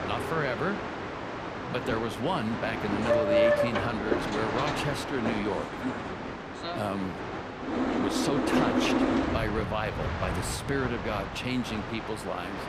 not forever. But there was one back in the middle of the 1800s where Rochester, New York um, was so touched by revival by the spirit of god changing people's lives